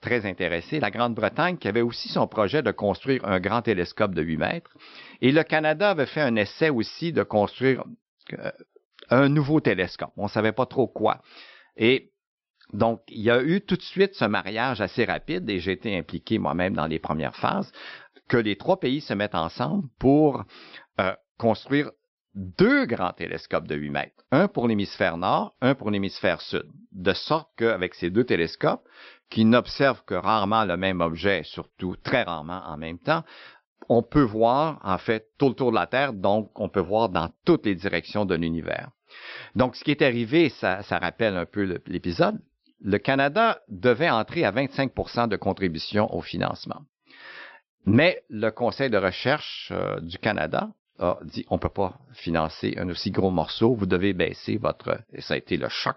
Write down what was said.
très intéressés. La Grande-Bretagne, qui avait aussi son projet de construire un grand télescope de 8 mètres. Et le Canada avait fait un essai aussi de construire un nouveau télescope. On ne savait pas trop quoi. Et donc, il y a eu tout de suite ce mariage assez rapide et j'étais été impliqué moi-même dans les premières phases que les trois pays se mettent ensemble pour euh, construire deux grands télescopes de 8 mètres, un pour l'hémisphère nord, un pour l'hémisphère sud, de sorte qu'avec ces deux télescopes, qui n'observent que rarement le même objet, surtout très rarement en même temps, on peut voir en fait tout le tour de la Terre, donc on peut voir dans toutes les directions de l'univers. Donc ce qui est arrivé, ça, ça rappelle un peu le, l'épisode, le Canada devait entrer à 25% de contribution au financement. Mais le conseil de recherche euh, du Canada a dit, on ne peut pas financer un aussi gros morceau, vous devez baisser votre, et ça a été le